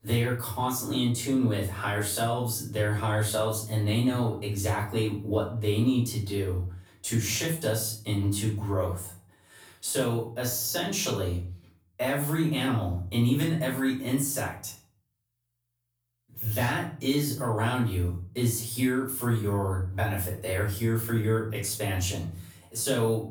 they are constantly in tune with higher selves, their higher selves, and they know exactly what they need to do to shift us into growth. So essentially, every animal and even every insect that is around you is here for your benefit. They are here for your expansion. So th-